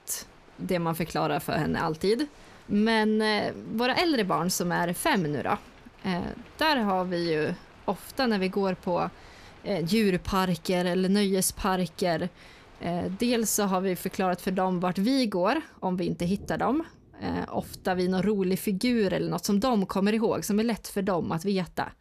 det man förklarar för henne alltid. Men våra äldre barn som är fem nu då, där har vi ju ofta när vi går på djurparker eller nöjesparker, dels så har vi förklarat för dem vart vi går om vi inte hittar dem, ofta vid någon rolig figur eller något som de kommer ihåg, som är lätt för dem att veta,